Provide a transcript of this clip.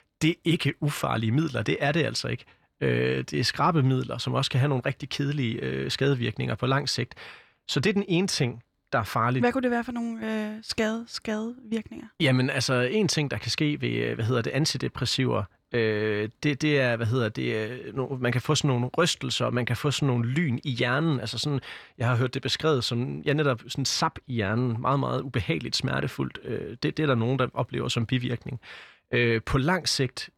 Det er ikke ufarlige midler, det er det altså ikke. Øh, det er skrabemidler, som også kan have nogle rigtig kedelige øh, skadevirkninger på lang sigt. Så det er den ene ting, der er farligt. Hvad kunne det være for nogle øh, skade, skadevirkninger? Jamen, altså, en ting, der kan ske ved hvad hedder det, antidepressiver, øh, det, det er, at man kan få sådan nogle rystelser, man kan få sådan nogle lyn i hjernen. Altså sådan, jeg har hørt det beskrevet som, ja netop sådan sap i hjernen, meget, meget ubehageligt, smertefuldt. Øh, det, det er der nogen, der oplever som bivirkning. På lang sigt